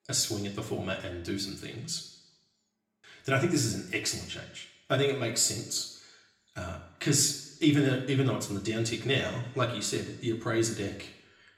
a swing at the format and do some things, then I think this is an excellent change. I think it makes sense because uh, even though, even though it's on the downtick now, like you said, the appraiser deck